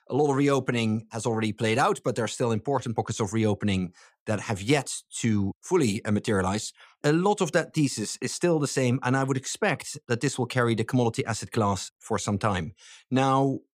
A lot of reopening has already played out, but there are still important pockets of reopening that have yet to fully materialize. A lot of that thesis is still the same. And I would expect that this will carry the commodity asset class for some time. Now,